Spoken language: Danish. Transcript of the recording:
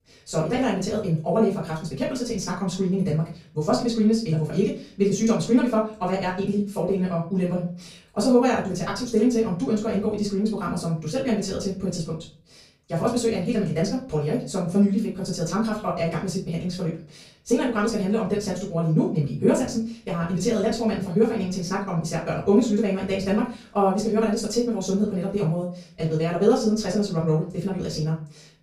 Så i dag har jeg inviteret en overlæge fra Kræftens bekæmpelse til en snak om screening i Danmark. Hvorfor skal vi screenes, eller hvorfor ikke? Hvilke sygdomme screener vi for, og hvad er egentlig fordelene og ulemperne? Og så håber jeg, at du vil tage aktiv stilling til, om du ønsker at indgå i de screeningsprogrammer, som du selv bliver inviteret til på et tidspunkt. Jeg får også besøg af en helt almindelig dansker, Paul Erik, som for nylig fik konstateret tarmkræft og er i gang med sit behandlingsforløb. Senere i programmet skal det handle om den sans, du bruger lige nu, nemlig høresansen. Jeg har inviteret landsformanden for Høreforeningen til en snak om især børn og unges lyttevaner i dagens Danmark. Og vi skal høre, hvordan det står til med vores sundhed på netop det område. Er det blevet værre eller bedre siden 60'ernes roll? Det finder vi ud af senere.